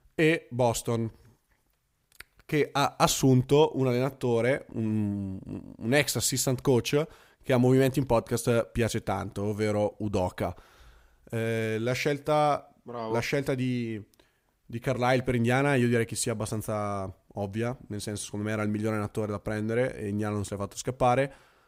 e Boston. Che ha assunto un allenatore, un, un ex assistant coach che a movimenti in podcast piace tanto, ovvero Udoka eh, la, la scelta di, di Carlisle per Indiana io direi che sia abbastanza ovvia, nel senso, secondo me era il migliore allenatore da prendere e Indiana non si è fatto scappare.